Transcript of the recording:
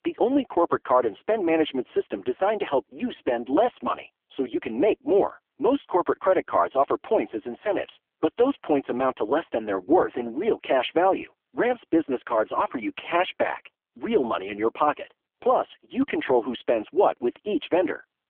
the only corporate card and spend management system designed to help you spend less money so you can make more. Most corporate credit cards offer points as incentives, but those points amount to less than they're worth in real cash value. RAMP's business cards offer you cash back, real money in your pocket. Plus, you control who spends what with each vendor.